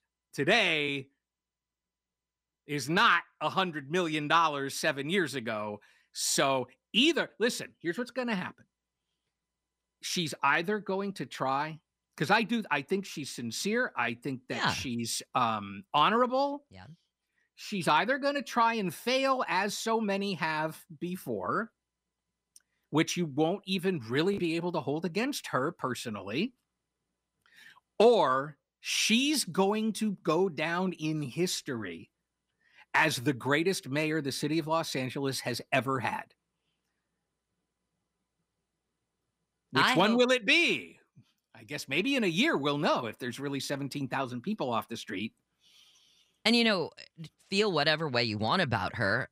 today is not $100 million seven years ago. So, either listen, here's what's going to happen. She's either going to try, because I do, I think she's sincere, I think that yeah. she's um, honorable. Yeah. She's either going to try and fail as so many have before, which you won't even really be able to hold against her personally, or she's going to go down in history as the greatest mayor the city of Los Angeles has ever had. Which I one hate- will it be? I guess maybe in a year we'll know if there's really 17,000 people off the street. And you know, feel whatever way you want about her,